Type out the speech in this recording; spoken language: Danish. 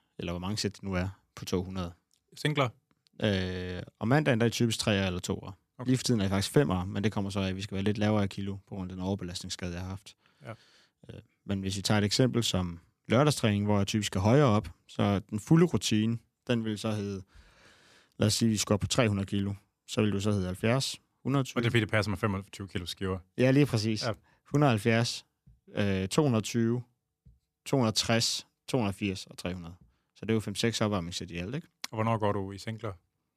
eller hvor mange sæt det nu er på 200. Singler? Øh, og mandagen, der er I typisk tre eller to år. Okay. Lige for tiden er det faktisk fem men det kommer så af, at vi skal være lidt lavere af kilo, på grund af den overbelastningsskade, jeg har haft. Ja. Øh, men hvis vi tager et eksempel som lørdagstræning, hvor jeg typisk er højere op, så er den fulde rutine, den vil så hedde, lad os sige, vi skal på 300 kilo, så vil du så hedde 70, 120. Og det er fordi, det passer med 25 kilo skiver. Ja, lige præcis. Ja. 170, øh, 220, 260, 280 og 300. Så det er jo 5-6 op, i alt, ikke? Og hvornår går du i sænkler?